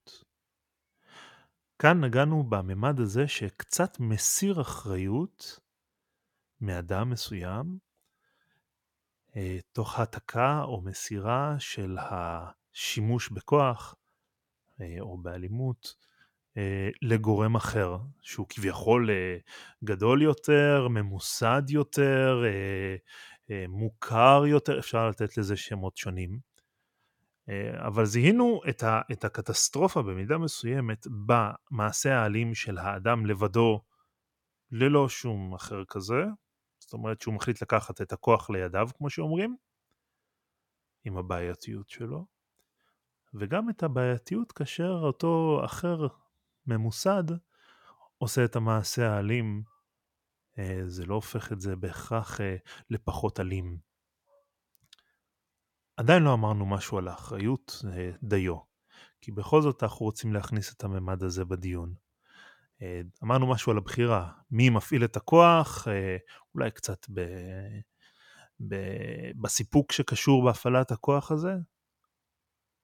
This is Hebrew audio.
כאן נגענו בממד הזה שקצת מסיר אחריות מאדם מסוים. תוך העתקה או מסירה של השימוש בכוח או באלימות לגורם אחר, שהוא כביכול גדול יותר, ממוסד יותר, מוכר יותר, אפשר לתת לזה שמות שונים. אבל זיהינו את הקטסטרופה במידה מסוימת במעשה האלים של האדם לבדו, ללא שום אחר כזה. זאת אומרת שהוא מחליט לקחת את הכוח לידיו, כמו שאומרים, עם הבעייתיות שלו, וגם את הבעייתיות כאשר אותו אחר ממוסד עושה את המעשה האלים, זה לא הופך את זה בהכרח לפחות אלים. עדיין לא אמרנו משהו על האחריות דיו, כי בכל זאת אנחנו רוצים להכניס את הממד הזה בדיון. אמרנו משהו על הבחירה, מי מפעיל את הכוח, אולי קצת ב... ב... בסיפוק שקשור בהפעלת הכוח הזה,